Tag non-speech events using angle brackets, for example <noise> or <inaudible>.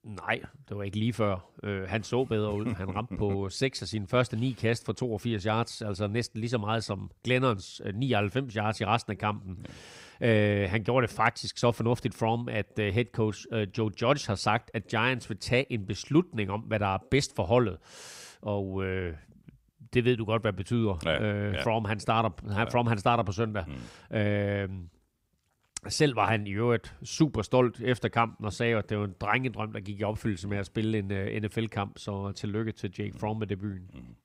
Nej, det var ikke lige før. Uh, han så bedre ud. Han ramte på <laughs> 6 af sine første 9 kast for 82 yards. Altså næsten lige så meget som Glennons 99 yards i resten af kampen. Yeah. Uh, han gjorde det faktisk så fornuftigt, from, at uh, head coach, uh, Joe Judge har sagt, at Giants vil tage en beslutning om, hvad der er bedst forholdet. Og uh, det ved du godt, hvad det betyder, yeah. Uh, yeah. From, han starter, yeah. from han starter på søndag. Mm. Uh, selv var han i øvrigt super stolt efter kampen og sagde, at det var en drengedrøm, der gik i opfyldelse med at spille en uh, NFL-kamp. Så tillykke til Jake Fromm mm. med